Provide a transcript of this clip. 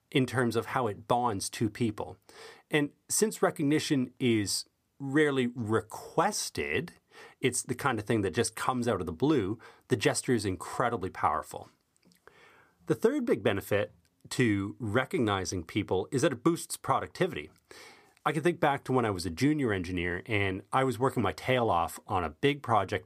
in terms of how it bonds two people. And since recognition is rarely requested, it's the kind of thing that just comes out of the blue, the gesture is incredibly powerful. The third big benefit. To recognizing people is that it boosts productivity. I can think back to when I was a junior engineer and I was working my tail off on a big